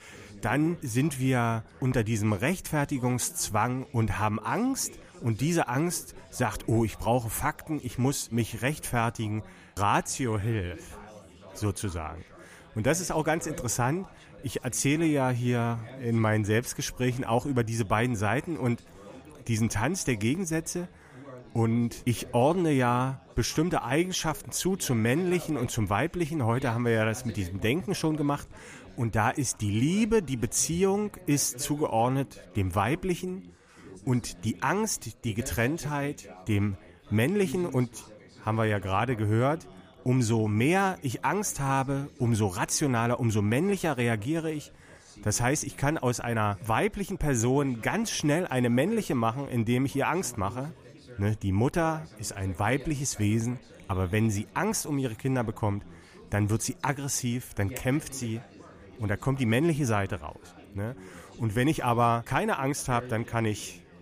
dann sind wir unter diesem Rechtfertigungszwang und haben Angst. Und diese Angst sagt, oh, ich brauche Fakten, ich muss mich rechtfertigen. Ratio hilft, sozusagen. Und das ist auch ganz interessant. Ich erzähle ja hier in meinen Selbstgesprächen auch über diese beiden Seiten und diesen Tanz der Gegensätze. Und ich ordne ja bestimmte Eigenschaften zu zum männlichen und zum weiblichen. Heute haben wir ja das mit diesem Denken schon gemacht. Und da ist die Liebe, die Beziehung ist zugeordnet dem weiblichen. Und die Angst, die Getrenntheit, dem männlichen, und haben wir ja gerade gehört, umso mehr ich Angst habe, umso rationaler, umso männlicher reagiere ich. Das heißt, ich kann aus einer weiblichen Person ganz schnell eine männliche machen, indem ich ihr Angst mache. Die Mutter ist ein weibliches Wesen, aber wenn sie Angst um ihre Kinder bekommt, dann wird sie aggressiv, dann kämpft sie und da kommt die männliche Seite raus. Und wenn ich aber keine Angst habe, dann kann ich